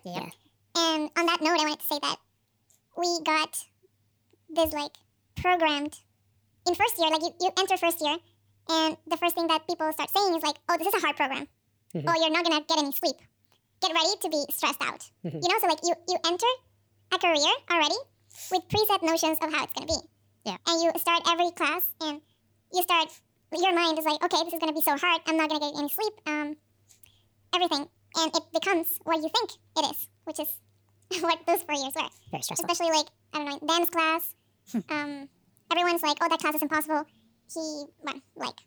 yeah and on that note i wanted to say that we got this like programmed in first year like you, you enter first year and the first thing that people start saying is like oh this is a hard program mm-hmm. oh you're not gonna get any sleep get ready to be stressed out mm-hmm. you know so like you you enter a career already with preset notions of how it's gonna be yeah and you start every class and you start your mind is like, okay, this is going to be so hard. I'm not going to get any sleep. Um, everything. And it becomes what you think it is, which is what those four years were. Very stressful. Especially, like, I don't know, in Dan's class, hmm. um, everyone's like, oh, that class is impossible. He well, like,